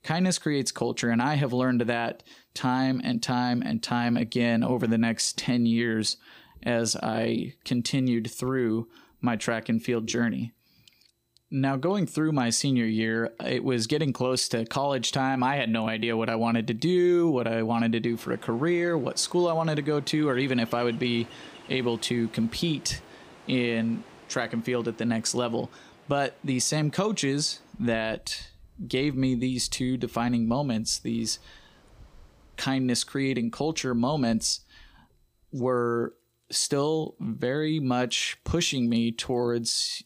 kindness creates culture, and I have learned that time and time and time again over the next 10 years as I continued through. My track and field journey. Now, going through my senior year, it was getting close to college time. I had no idea what I wanted to do, what I wanted to do for a career, what school I wanted to go to, or even if I would be able to compete in track and field at the next level. But these same coaches that gave me these two defining moments, these kindness creating culture moments, were Still very much pushing me towards